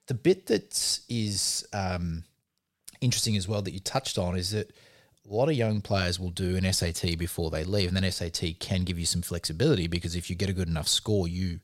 the bit that is um, interesting as well that you touched on is that a lot of young players will do an SAT before they leave, and then SAT can give you some flexibility because if you get a good enough score, you